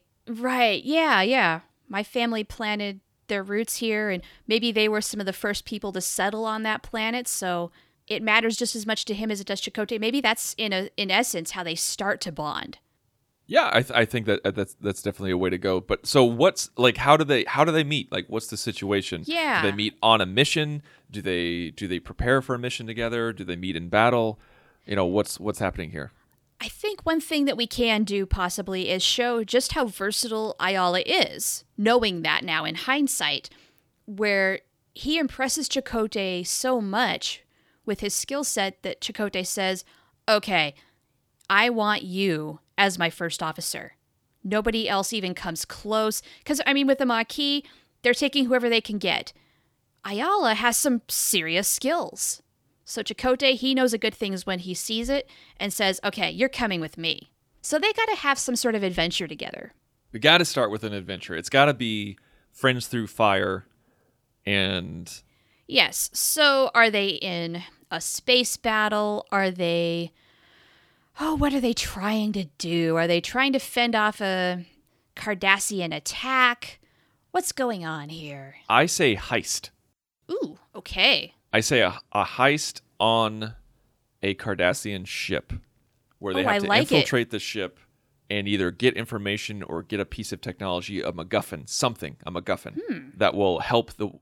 Right. Yeah. Yeah. My family planted their roots here. And maybe they were some of the first people to settle on that planet. So it matters just as much to him as it does Chicote. Maybe that's in, a, in essence how they start to bond yeah I, th- I think that that's, that's definitely a way to go but so what's like how do they how do they meet like what's the situation yeah do they meet on a mission do they do they prepare for a mission together do they meet in battle you know what's what's happening here i think one thing that we can do possibly is show just how versatile ayala is knowing that now in hindsight where he impresses chicote so much with his skill set that chicote says okay i want you as my first officer. Nobody else even comes close. Because, I mean, with the Maquis, they're taking whoever they can get. Ayala has some serious skills. So, Chakote, he knows a good thing is when he sees it and says, Okay, you're coming with me. So, they got to have some sort of adventure together. We got to start with an adventure. It's got to be friends through fire. And. Yes. So, are they in a space battle? Are they. Oh, what are they trying to do? Are they trying to fend off a Cardassian attack? What's going on here? I say heist. Ooh, okay. I say a, a heist on a Cardassian ship where they oh, have I to like infiltrate it. the ship and either get information or get a piece of technology, a MacGuffin, something, a MacGuffin, hmm. that will help the,